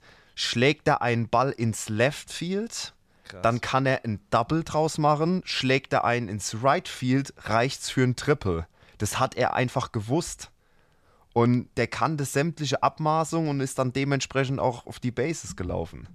schlägt er einen Ball ins Left Field, Krass. dann kann er ein Double draus machen. Schlägt er einen ins Right Field, reicht für ein Triple. Das hat er einfach gewusst. Und der kannte sämtliche Abmaßungen und ist dann dementsprechend auch auf die Basis mhm. gelaufen.